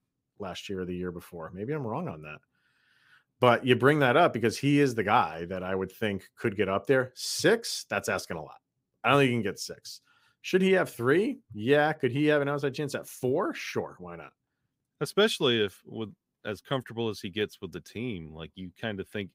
last year or the year before. Maybe I'm wrong on that. But you bring that up because he is the guy that I would think could get up there. six, that's asking a lot. I don't think he can get six. Should he have three? Yeah, could he have an outside chance at four? Sure, why not? Especially if with as comfortable as he gets with the team, like you kind of think